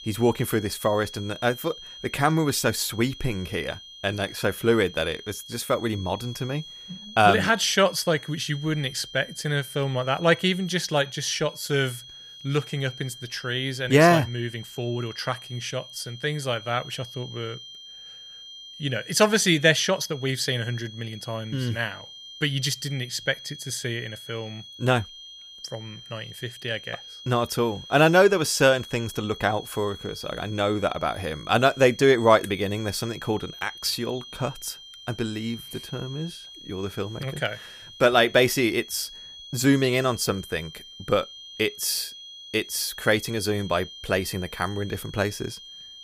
he's walking through this forest, and the, I thought the camera was so sweeping here and, like, so fluid that it was just felt really modern to me. Um, but it had shots, like, which you wouldn't expect in a film like that. Like, even just, like, just shots of... Looking up into the trees, and yeah. it's like moving forward or tracking shots and things like that, which I thought were, you know, it's obviously they're shots that we've seen a hundred million times mm. now, but you just didn't expect it to see it in a film. No, from nineteen fifty, I guess not at all. And I know there were certain things to look out for because I know that about him. And they do it right at the beginning. There's something called an axial cut, I believe the term is. You're the filmmaker, okay? But like, basically, it's zooming in on something, but it's it's creating a zoom by placing the camera in different places,